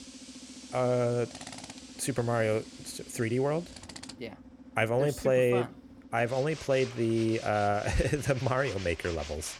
uh, Super Mario 3D World. Yeah, I've only They're played I've only played the uh, the Mario Maker levels,